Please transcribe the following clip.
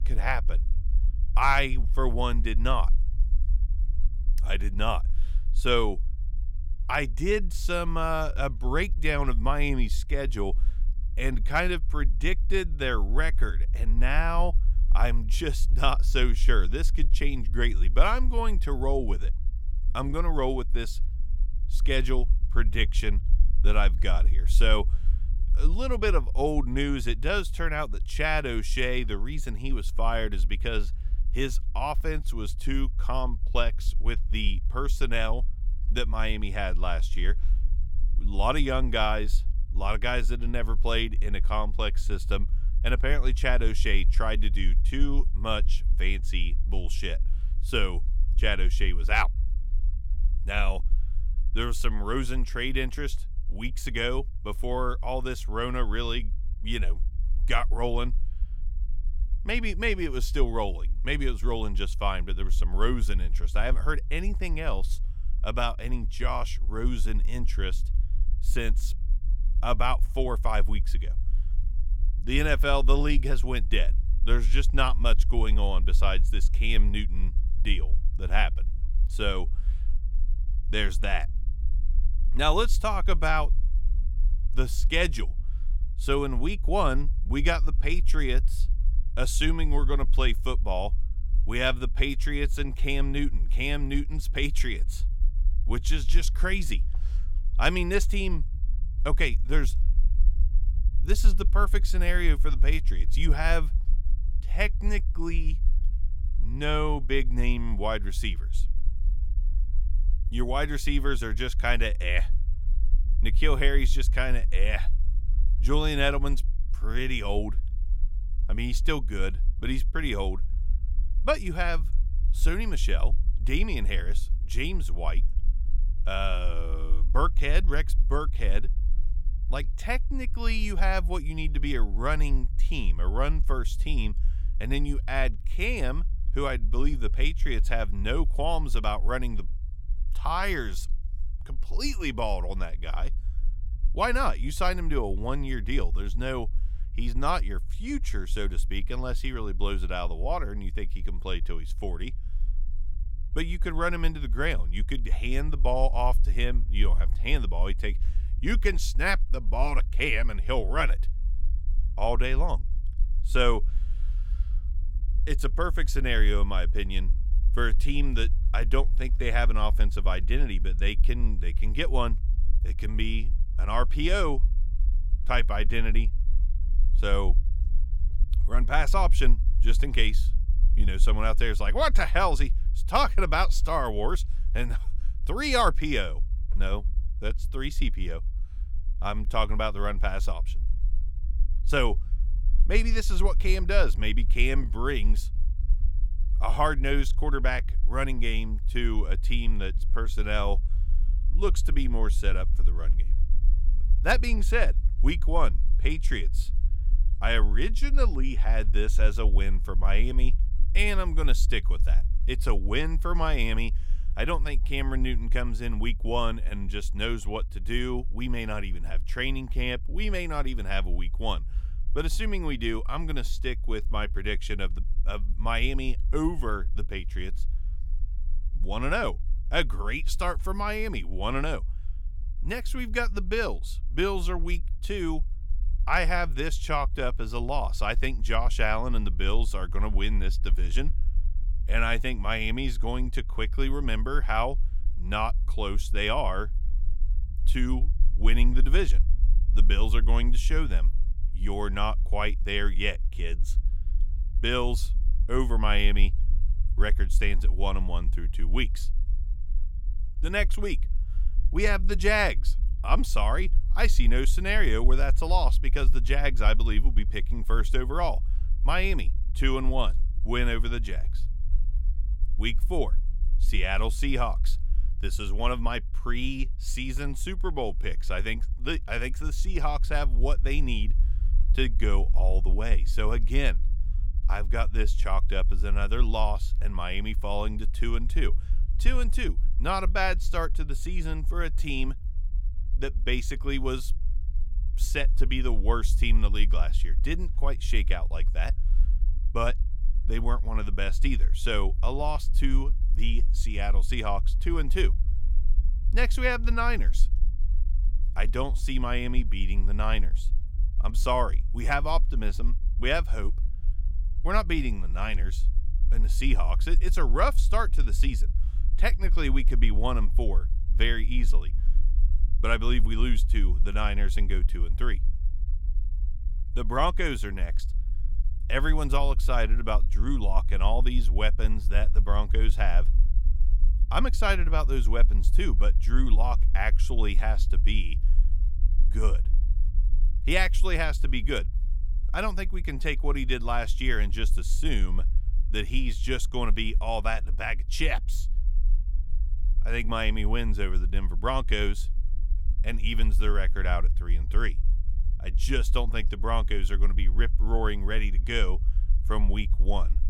could happen? I for one did not. I did not. So I did some uh, a breakdown of Miami's schedule and kind of predicted their record and now I'm just not so sure. This could change greatly, but I'm going to roll with it. I'm going to roll with this schedule prediction. That I've got here. So, a little bit of old news. It does turn out that Chad O'Shea, the reason he was fired is because his offense was too complex with the personnel that Miami had last year. A lot of young guys, a lot of guys that had never played in a complex system. And apparently, Chad O'Shea tried to do too much fancy bullshit. So, Chad O'Shea was out. Now, there was some Rosen trade interest. Weeks ago, before all this Rona really, you know, got rolling, maybe maybe it was still rolling. Maybe it was rolling just fine, but there was some Rosen interest. I haven't heard anything else about any Josh Rosen interest since about four or five weeks ago. The NFL, the league has went dead. There's just not much going on besides this Cam Newton deal that happened. So there's that. Now let's talk about the schedule. So in week 1, we got the Patriots, assuming we're going to play football, we have the Patriots and Cam Newton, Cam Newton's Patriots, which is just crazy. I mean this team, okay, there's this is the perfect scenario for the Patriots. You have technically no big name wide receivers. Your wide receivers are just kinda eh. Nikhil Harry's just kinda eh. Julian Edelman's pretty old. I mean, he's still good, but he's pretty old. But you have Sony Michelle, Damian Harris, James White, uh Burkhead, Rex Burkhead. Like technically you have what you need to be a running team, a run first team. And then you add Cam, who I believe the Patriots have no qualms about running the tires completely bald on that guy. Why not? You sign him to a one year deal. There's no he's not your future, so to speak, unless he really blows it out of the water and you think he can play till he's forty. But you could run him into the ground. You could hand the ball off to him. You don't have to hand the ball. He take you can snap the ball to Cam and he'll run it all day long. So it's a perfect scenario in my opinion for a team that I don't think they have an offensive identity, but they can they can get one. It can be an RPO type identity. So run pass option, just in case. You know, someone out there is like, what the hell is he He's talking about Star Wars? And three RPO. No, that's three CPO. I'm talking about the run pass option. So maybe this is what Cam does. Maybe Cam brings. A hard nosed quarterback running game to a team that's personnel looks to be more set up for the run game. That being said, week one, Patriots. I originally had this as a win for Miami, and I'm going to stick with that. It's a win for Miami. I don't think Cameron Newton comes in week one and just knows what to do. We may not even have training camp, we may not even have a week one. But assuming we do, I'm going to stick with my prediction of the, of Miami over the Patriots 1-0. A great start for Miami, 1-0. Next we've got the Bills. Bills are week 2. I have this chalked up as a loss. I think Josh Allen and the Bills are going to win this division and I think Miami's going to quickly remember how not close they are to winning the division. The Bills are going to show them you're not quite there yet, kids. Bills over Miami. Record stands at one and one through two weeks. The next week, we have the Jags. I'm sorry. I see no scenario where that's a loss because the Jags, I believe, will be picking first overall. Miami, two and one. Win over the Jags. Week four. Seattle Seahawks. This is one of my pre-season Super Bowl picks. I think the I think the Seahawks have what they need to go all the way so again i've got this chalked up as another loss and miami falling to two and two two and two not a bad start to the season for a team that basically was set to be the worst team in the league last year didn't quite shake out like that but they weren't one of the best either so a loss to the seattle seahawks two and two next we have the niners i don't see miami beating the niners I'm sorry. We have optimism. We have hope. We're not beating the Niners and the Seahawks. It's a rough start to the season. Technically, we could be one and four very easily. But I believe we lose to the Niners and go two and three. The Broncos are next. Everyone's all excited about Drew Locke and all these weapons that the Broncos have. I'm excited about those weapons too, but Drew Locke actually has to be good he actually has to be good i don't think we can take what he did last year and just assume that he's just going to be all that in a bag of chips i think miami wins over the denver broncos and evens their record out at three and three. i just don't think the broncos are going to be rip roaring ready to go from week one